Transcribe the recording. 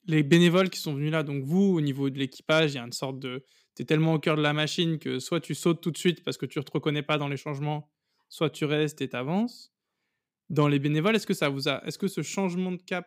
les bénévoles qui sont venus là, donc vous, au niveau de l'équipage, il y a une sorte de. T'es tellement au cœur de la machine que soit tu sautes tout de suite parce que tu ne te reconnais pas dans les changements, soit tu restes et t'avances. Dans les bénévoles, est-ce que ça vous a. Est-ce que ce changement de